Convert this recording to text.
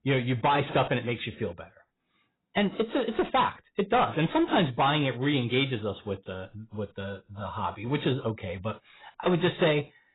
you, know, you buy stuff and it makes you feel better. And it's a, it's a fact. It does. And sometimes buying it re-engages us with, the, with the, the hobby, which is okay. But I would just say,